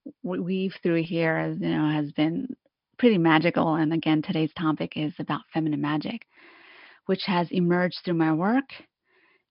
weave through here, you know, has been pretty magical. And again, today's topic is about feminine magic, which has emerged through my work